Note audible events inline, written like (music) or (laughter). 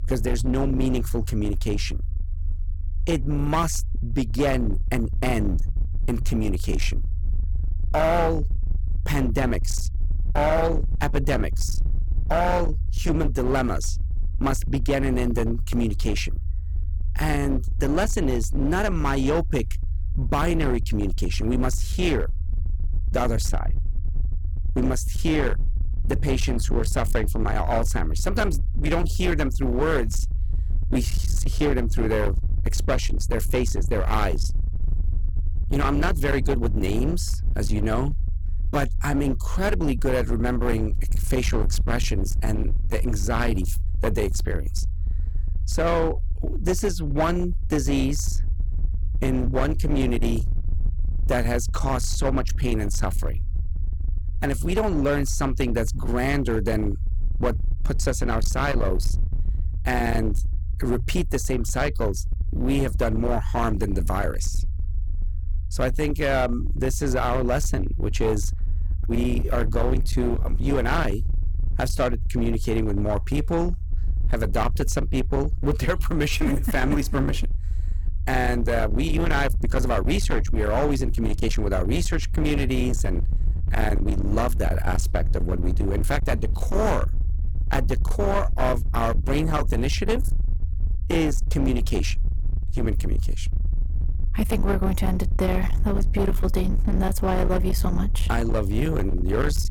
because there's no meaningful communication. It must begin and end in communication. All pandemics, all epidemics, all human dilemmas must begin and end in communication. And the lesson is not a myopic binary communication. We must hear the other side. We must hear the patients who are suffering from my Alzheimer's. Sometimes we don't hear them through words. We hear them through their expressions, their faces, their eyes. You know, I'm not very good with names, as you know, but I'm incredibly good at remembering facial expressions and the anxiety that they experience. So, this is one disease in one community that has caused so much pain and suffering. And if we don't learn something that's grander than what puts us in our silos and repeat the same cycles, we have done more harm than the virus. So, I think um, this is our lesson, which is we are going to, um, you and I have started communicating with more people. Have adopted some people with their permission and the family's (laughs) permission, and uh, we, you, and I, because of our research, we are always in communication with our research communities, and and we love that aspect of what we do. In fact, at the core, at the core of our brain health initiative, is communication, human communication. I think we're going to end it there. That was beautiful, Dean, and that's why I love you so much. I love you and your